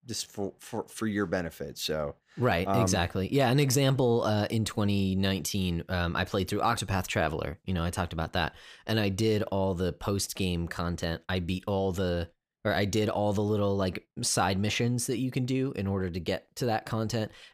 just for for for your benefit. So right, um, exactly, yeah. An example uh, in twenty nineteen, um, I played through Octopath Traveler. You know, I talked about that, and I did all the post game content. I beat all the. I did all the little like side missions that you can do in order to get to that content,